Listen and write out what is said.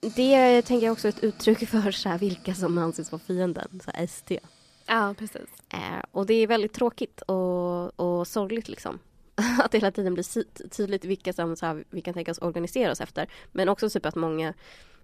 det är, tänker jag också ett uttryck för så här vilka som anses vara fienden, så st. Ja, precis. Uh, och det är väldigt tråkigt och, och sorgligt. Liksom. att hela tiden blir tydligt vilka som så här vi kan tänka oss organisera oss efter. Men också super att många